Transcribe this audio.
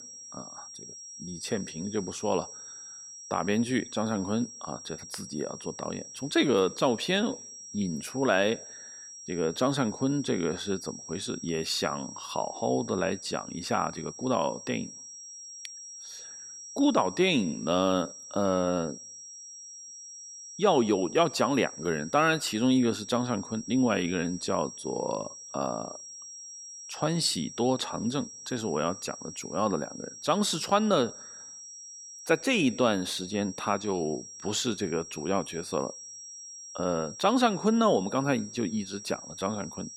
啊。这个李倩平就不说了，大编剧张善坤啊，这他自己啊做导演。从这个照片引出来，这个张善坤这个是怎么回事？也想好好的来讲一下这个孤岛电影。孤岛电影呢，呃。要有要讲两个人，当然其中一个是张善坤，另外一个人叫做呃川喜多长正，这是我要讲的主要的两个人。张世川呢，在这一段时间他就不是这个主要角色了。呃，张善坤呢，我们刚才就一直讲了张善坤